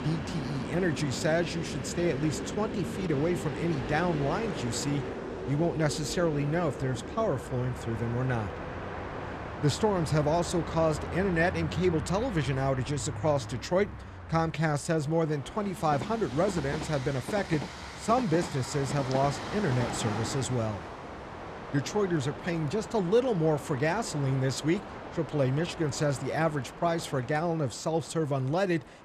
DTE Energy says you should stay at least 20 feet away from any down lines you see. You won't necessarily know if there's power flowing through them or not. The storms have also caused internet and cable television outages across Detroit. Comcast says more than 2,500 residents have been affected. Some businesses have lost internet service as well. Detroiters are paying just a little more for gasoline this week. AAA Michigan says the average price for a gallon of self serve unleaded